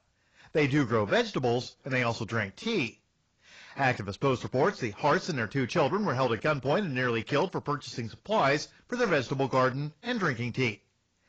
They do grow vegetables and they also drink tea. Activist Post reports the Harts and their two children were held at gunpoint and nearly killed for purchasing supplies for their vegetable garden and drinking tea.